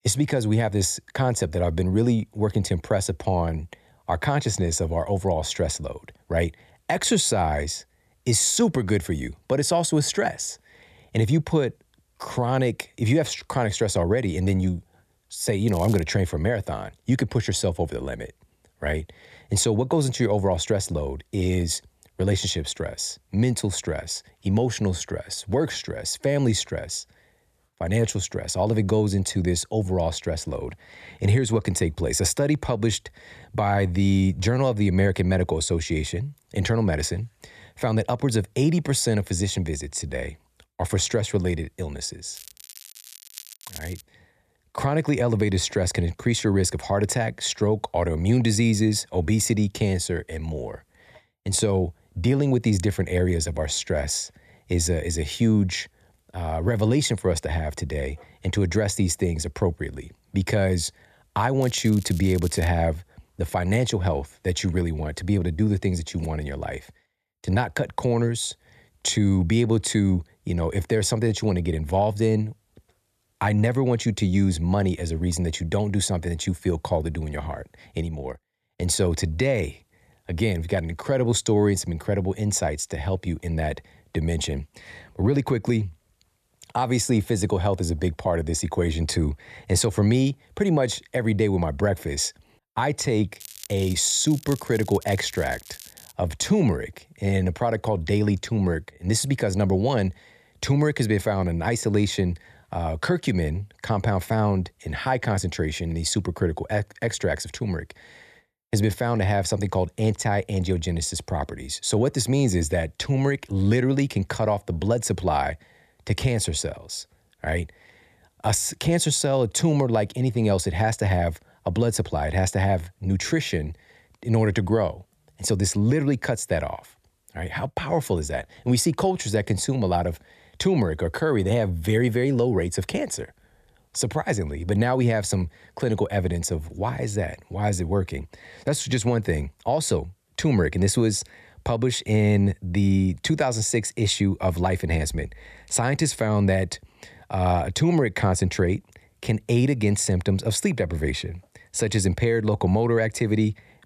It's because we have this concept that I've been really working to impress upon our consciousness of our overall stress load. Right? Exercise is super good for you, but it's also a stress. And if you put chronic, if you have st- chronic stress already, and then you say, you know, I'm going to train for a marathon, you could push yourself over the limit, right? And so, what goes into your overall stress load is relationship stress, mental stress, emotional stress, work stress, family stress. Financial stress, all of it goes into this overall stress load, and here's what can take place. A study published by the Journal of the American Medical Association, Internal Medicine, found that upwards of eighty percent of physician visits today are for stress-related illnesses. All right, chronically elevated stress can increase your risk of heart attack, stroke, autoimmune diseases, obesity, cancer, and more. And so, dealing with these different areas of our stress is a, is a huge uh, revelation for us to have today and to address these things appropriately because I want you to be able to have the financial health that you really want, to be able to do the things that you want in your life, to not cut corners, to be able to, you know, if there's something that you want to get involved in, I never want you to use money as a reason that you don't do something that you feel called to do in your heart anymore. And so today, again, we've got an incredible story and some incredible insights to help you in that dimension. But really quickly, Obviously, physical health is a big part of this equation too. And so, for me, pretty much every day with my breakfast, I take a supercritical extract of turmeric in a product called Daily Turmeric. And this is because, number one, turmeric has been found in isolation, uh, curcumin, compound found in high concentration in these supercritical ec- extracts of turmeric, has been found to have something called anti angiogenesis properties. So, what this means is that turmeric literally can cut off the blood supply. To cancer cells, right? A cancer cell, a tumor, like anything else, it has to have a blood supply, it has to have nutrition in order to grow. And so this literally cuts that off, right? How powerful is that? And we see cultures that consume a lot of turmeric or curry, they have very, very low rates of cancer, surprisingly. But now we have some clinical evidence of why is that? Why is it working? That's just one thing. Also, turmeric, and this was published in the 2006 issue of life enhancement scientists found that uh, a turmeric concentrate can aid against symptoms of sleep deprivation such as impaired locomotor activity